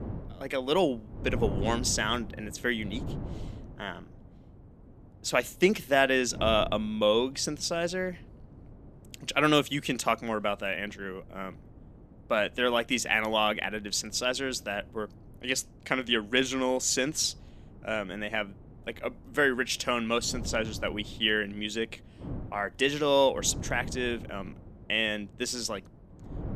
like a little bit of a warm sound and it's very unique. Um, so I think that is a, a Moog synthesizer, which I don't know if you can talk more about that, Andrew. Um, but they're like these analog additive synthesizers that were i guess kind of the original synths um, and they have like a very rich tone most synthesizers that we hear in music are digital or subtractive um, and this is like